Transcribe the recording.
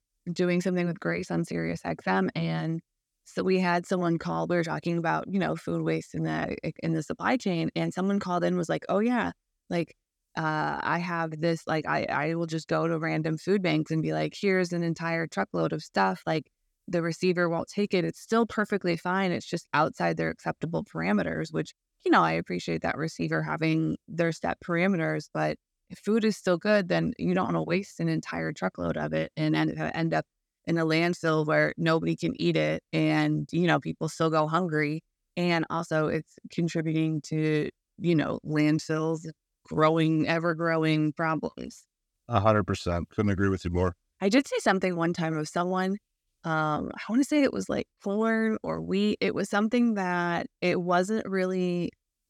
Doing something with Grace on SiriusXM, and so we had someone call. We were talking about you know food waste in the in the supply chain, and someone called in was like, "Oh yeah, like uh, I have this, like I I will just go to random food banks and be like, here's an entire truckload of stuff. Like the receiver won't take it. It's still perfectly fine. It's just outside their acceptable parameters. Which you know I appreciate that receiver having their step parameters, but." If food is still good, then you don't want to waste an entire truckload of it and end up in a landfill where nobody can eat it and you know, people still go hungry. And also it's contributing to, you know, landfills growing, ever growing problems. A hundred percent. Couldn't agree with you more. I did say something one time of someone, um, I wanna say it was like corn or wheat. It was something that it wasn't really